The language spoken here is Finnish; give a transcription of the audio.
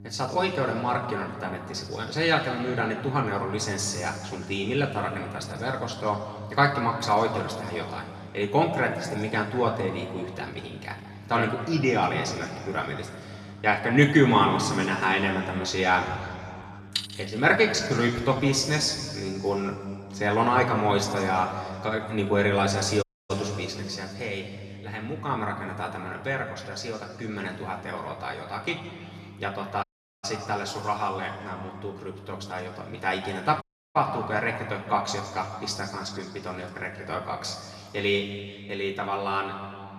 Että saat oikeuden markkinoida tämän nettisivuun. Ja sen jälkeen me myydään niitä tuhannen euron lisenssejä sun tiimille että rakennetaan sitä verkostoa ja kaikki maksaa oikeudesta tehdä jotain. Eli konkreettisesti mikään tuote ei liiku yhtään mihinkään. Tämä on niinku ideaali esimerkki pyramidista. Ja ehkä nykymaailmassa me nähdään enemmän tämmöisiä esimerkiksi kryptobisnes, niin siellä on aikamoista ja niin erilaisia sijoitusbisneksiä, että hei, Lähden mukaan, me rakennetaan tämmöinen verkosto ja sijoita 10 000 euroa tai jotakin. Ja tota, sitten tälle sun rahalle, nämä muuttuu kryptoiksi tai jotain, mitä ikinä tapahtuu ja rekrytoi kaksi, jotka pistää kans 10 jotka rekrytoi kaksi. Eli, eli tavallaan